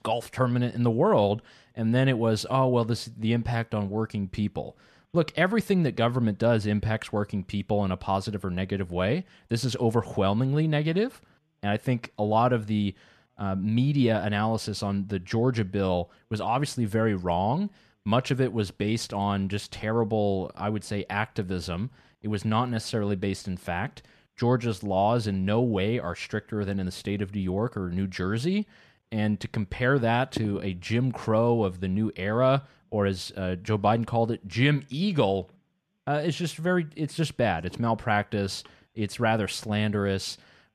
golf tournament in the world and then it was oh well this the impact on working people look everything that government does impacts working people in a positive or negative way this is overwhelmingly negative and i think a lot of the uh, media analysis on the georgia bill was obviously very wrong much of it was based on just terrible i would say activism it was not necessarily based in fact georgia's laws in no way are stricter than in the state of new york or new jersey and to compare that to a jim crow of the new era or as uh, joe biden called it jim eagle uh, it's just very it's just bad it's malpractice it's rather slanderous